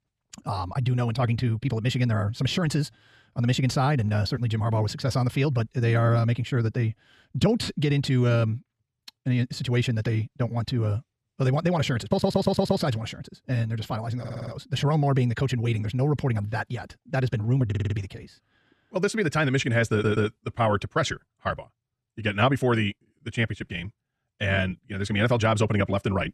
Um, I do know, in talking to people at Michigan, there are some assurances on the Michigan side, and uh, certainly Jim Harbaugh was success on the field, but they are uh, making sure that they don't get into um, any situation that they don't want to. Uh, so they want they want assurances both sides want assurances and they're just finalizing those the Sharon Moore being the coach in waiting there's no reporting on that yet that has been rumored to be the case well this would be the time that Michigan has the, the power to pressure Harbaugh you get now before the the championship game and you know there's gonna be NFL jobs opening up left and right